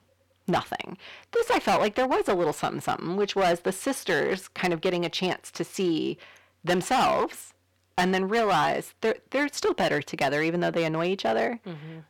Nothing. This I felt like there was a little something, something, which was the sisters kind of getting a chance to see themselves and then realize they're, they're still better together even though they annoy each other. Mm-hmm.